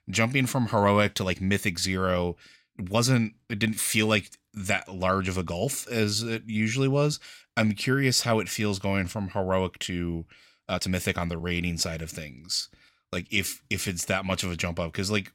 jumping from heroic to like mythic zero wasn't it didn't feel like that large of a gulf as it usually was i'm curious how it feels going from heroic to uh, to mythic on the rating side of things like if, if it's that much of a jump up, because like